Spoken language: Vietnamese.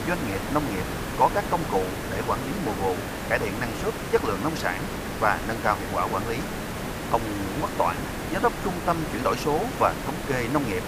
doanh nghiệp nông nghiệp có các công cụ để quản lý mùa vụ cải thiện năng suất chất lượng nông sản và nâng cao hiệu quả quản lý ông nguyễn quốc toản giám đốc trung tâm chuyển đổi số và thống kê nông nghiệp